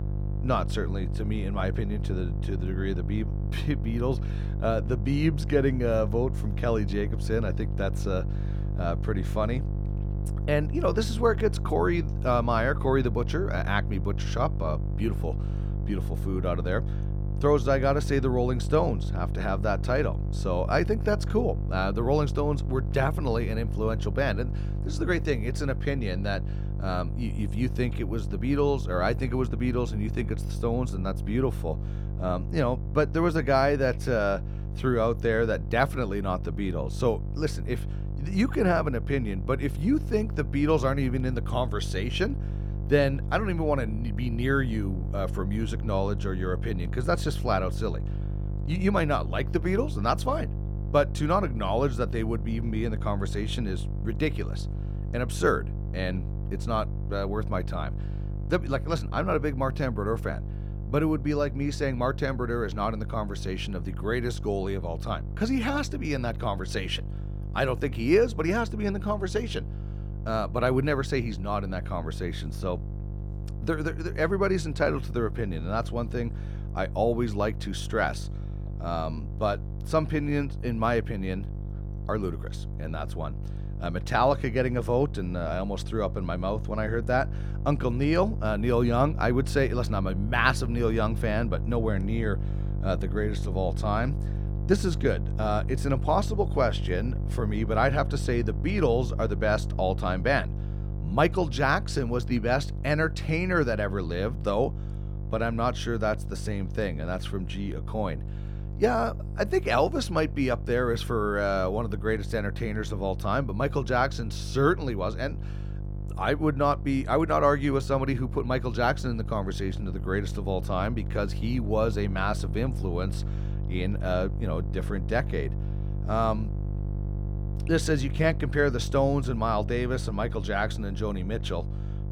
not certainly to me, in my opinion, to the to the degree of the Be- Be- Beatles, uh, the Beebs getting a vote from Kelly Jacobson. I think that's uh, uh pretty funny, and you know this is where it gets Corey uh, Meyer, Corey the Butcher, uh, Acme Butcher Shop, uh, beautiful, beautiful food out of there. Throws I gotta say the Rolling Stones have to have that title, so I think that's cool. Uh, The Rolling Stones were definitely an influential band, and this is the great thing: it's an opinion that. Um, if you think it was the Beatles, or I think it was the Beatles, and you think it's the Stones, and that's beautiful, um, you know, but there was a guy that uh, threw out there that definitely not the Beatles. So listen, if you can have an opinion, but if you think the Beatles aren't even in the conversation, then I don't even want to be near you uh, for music knowledge or your opinion because that's just flat out silly. You, you might not like the Beatles, and that's fine, but to not acknowledge that they would be even be in the conversation is ridiculous and absurd and it's not uh, worth my time. Like, listen, I'm not a big Martin Berdur fan, but it would be like me saying Martin Berdur is not in the conversation of the greatest goalie of all time because he has to be in that conversation. I don't think he is, but he has to be in the conversation. Uh, but I would never say he's not in that conversation. So they're, they're, they're, everybody's entitled to their opinion, and that's one thing I always like to stress. Um, but some opinions, in my opinion, are ludicrous, and that's one. Uh, Metallica getting a vote, and uh, I almost threw up in my mouth when I heard that. Uncle Neil, uh, Neil Young, I would say, listen, I'm a massive Neil Young fan, but nowhere near uh, the greatest of all time. This is good. Uh, it's an impossible question for me, but I'd have to say the Beatles are the best all time band. Michael Jackson was the best entertainer that ever lived, though, but I'm not sure that's the same thing. And that's from G A Coin. Yeah, I think Elvis might be up there as for uh, one of the greatest entertainers of all time, but Michael Jackson certainly was. And I would not be, I would not argue with somebody who put Michael Jackson in the conversation to the greatest of all time because he was a massive influence in a you know different decade. Um, this says you can't compare the Stones and Miles Davis and Michael Jackson and Joni Mitchell,